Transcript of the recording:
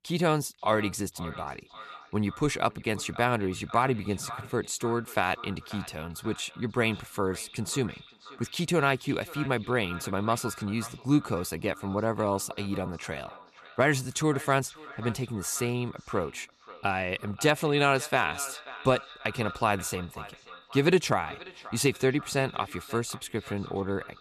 ketones already exist in your body. When you push up against your boundaries, your body begins to convert stored fat into ketones, which your brain prefers consuming. With Ketone IQ, I feed my brain so my muscles can use the glucose I get from whatever else I eat on the trail. Riders of the Tour de France have been taking the same approach. I am definitely not as fast, but I can apply the same thinking. Give it a try. You save thirty percent off your first subscription order at